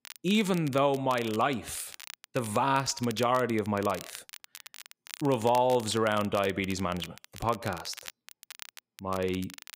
even though my life, the vast majority of my life revolves around diabetes management, the podcast, my